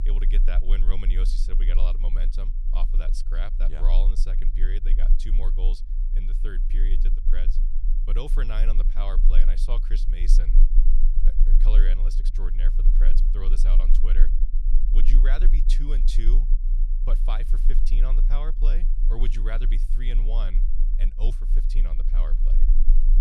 able to get that win Roman Yossi said we got a lot of momentum off of that scrap that yep. brawl in the second period they got two more goals in the third period did the Preds but 0 for 9 on the power play and I saw Chris Mason a color analyst extraordinaire for the Preds, throw this out on Twitter. Would you rather be two and two, but five for fifteen on the power play, or would you rather be three and one and zero oh for fifteen on the power play?